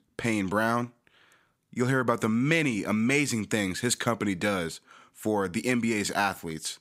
payne brown you'll hear about the many amazing things his company does for the nba's athletes